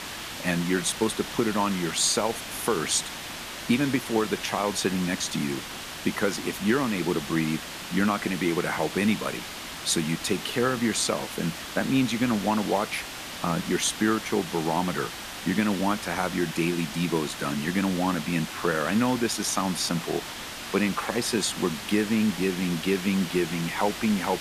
and you're supposed to put it on yourself first even before the child sitting next to you because if you're unable to breathe you're not going to be able to help anybody so you take care of yourself and that means you're going to want to watch uh, your spiritual barometer you're going to want to have your daily devos done you're going to want to be in prayer i know this sounds simple but in crisis we're giving giving giving giving helping